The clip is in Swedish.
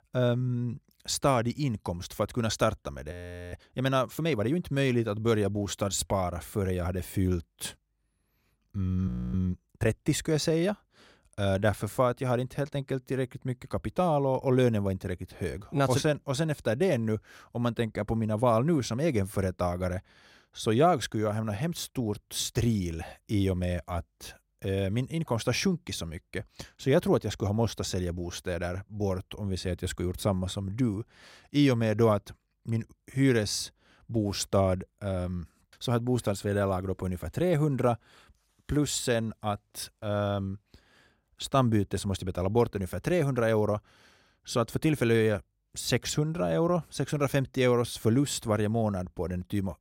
stadig inkomst för att kunna starta med det. Jag menar, för mig var det ju inte möjligt att börja bostadsspara före jag hade fyllt um, 30, skulle jag säga. Uh, därför för att jag hade inte helt enkelt tillräckligt mycket kapital och, och lönen var inte tillräckligt hög. So- och, sen, och sen efter det nu, om man tänker på mina val nu som egenföretagare, så jag skulle ju ha hamnat hemskt stort stril i och med att uh, min inkomst har sjunkit så mycket. Så jag tror att jag skulle ha måste sälja bostäder bort, om vi säger att jag skulle gjort samma som du. I och med då att min hyresbostad... Um, så hade ett bostadsvederlag på ungefär 300 plus sen att um, stambyte så måste jag betala bort ungefär 300 euro. Så att för tillfället gör jag 600 euro. 650 euros förlust varje månad på den